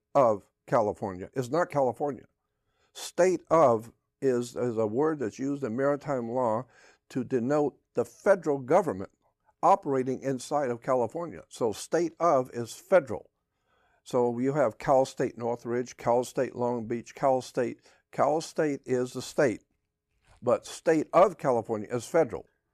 of California is not California. State of is, is a word that's used in maritime law to denote the federal government operating inside of California. So State of is federal. So you have Cal State Northridge, Cal State Long Beach, Cal State. Cal State is the state. But state of California is federal,